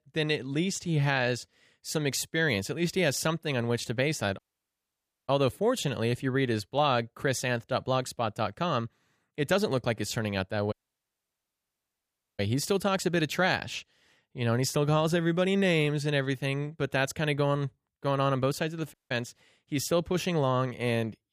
then at least he has some experience. At least he has something on which to base that. Although, fortunately, if you read his blog, chrisanth.blogspot.com, it doesn't look like it's turning out that way. He still talks a bit of trash, you know, and he still calls everybody names and everything, but that's kind of going, going on on both sides of the fence. He's still pushing along and